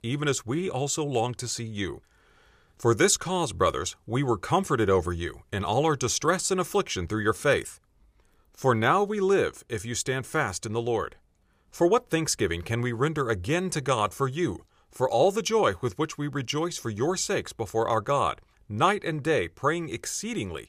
even as we also long to see you. For this cause, brothers, we were comforted over you in all our distress and affliction through your faith. For now we live, if you stand fast in the Lord. For what thanksgiving can we render again to God for you, for all the joy with which we rejoice for your sakes before our God, night and day praying exceedingly